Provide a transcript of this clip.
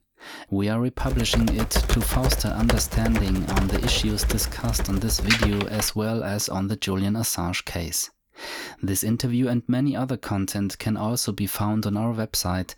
We are republishing it to foster understanding on the issues discussed on this video as well as on the Julian Assange case. This interview and many other content can also be found on our website.